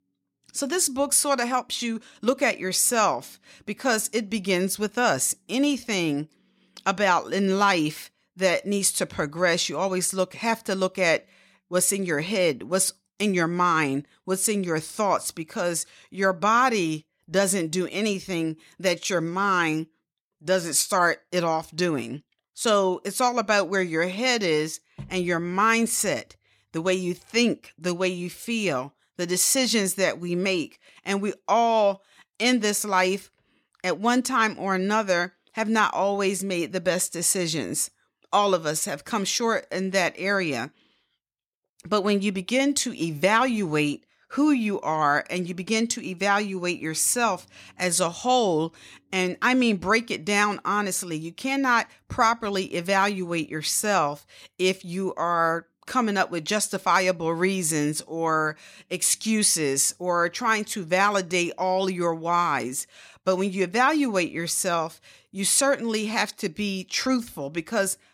so this book sort of helps you look at yourself because it begins with us anything about in life that needs to progress you always look have to look at what's in your head what's in your mind what's in your thoughts because your body doesn't do anything that your mind doesn't start it off doing so it's all about where your head is and your mindset, the way you think, the way you feel, the decisions that we make. And we all in this life, at one time or another, have not always made the best decisions. All of us have come short in that area. But when you begin to evaluate, who you are, and you begin to evaluate yourself as a whole. And I mean, break it down honestly. You cannot properly evaluate yourself if you are coming up with justifiable reasons or excuses or trying to validate all your whys. But when you evaluate yourself, you certainly have to be truthful because